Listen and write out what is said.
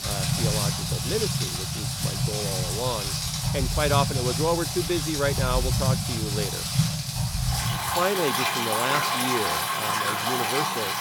uh, theological ministry, which was my goal all along. And quite often it was, Well, we're too busy right now. We'll talk to you later. Finally, just in the last year, um, as Universal